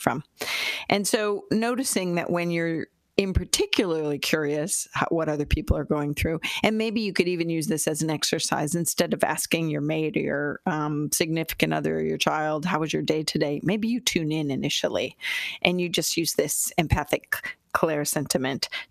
from and so noticing that when you're in particularly curious what other people are going through and maybe you could even use this as an exercise instead of asking your mate or your um, significant other or your child how was your day today maybe you tune in initially and you just use this empathic Claire sentiment